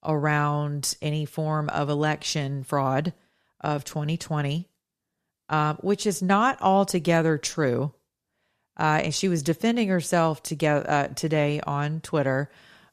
around any form of election fraud of 2020, uh, which is not altogether true. Uh, and she was defending herself to get, uh, today on Twitter